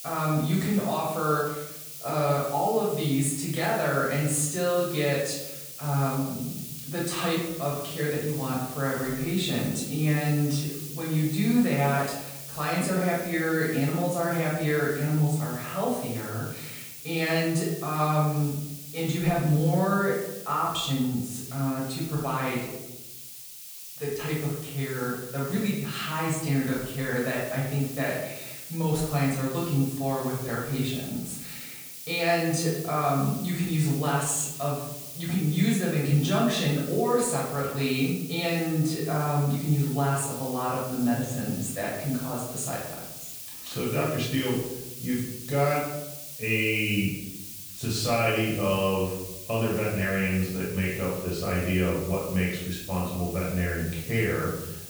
um, you can offer uh, all of these together and still get. Um, the type of care that you want for every patient, and when you do that, clients are happier, animals are happier, animals are healthier, and um, and you have more options uh, to provide the type of care, the really high standard of care that I think that most clients are looking for with their patients. And um, you can use less of, you can use them in conjunction or separately, and um, you can use less of a lot of the medicines that can cause the side effects. So Dr. Steele, you've got a society of other veterinarians that make up this idea of what makes responsible veterinarian care.